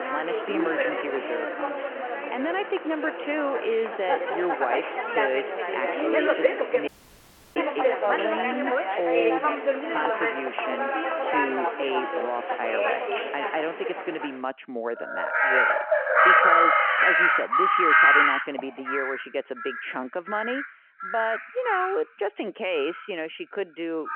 the emergency reserve fund. And then I think number two is that your wife could actually just make a plain old contribution to a Roth IRA i don't think it's going to be much more than that really because as you said this year is probably not going to be the year where she gets a big chunk of money but you know just in case you know she could do